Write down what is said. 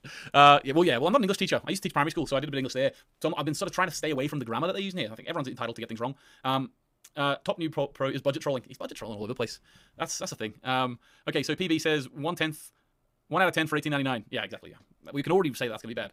Uh. Yeah. Well. Yeah. Well, I'm not an English teacher. I used to teach primary school, so I did a bit of English there. So I'm, I've been sort of trying to stay away from the grammar that they use here. I think everyone's entitled to get things wrong. Um. Uh, top new pro-, pro is budget trolling. He's budget trolling all over the place. That's that's a thing. Um, okay, so PB says one 10th, one out of ten for eighteen ninety nine. Yeah, exactly. Yeah, well you can already say that that's going to be bad.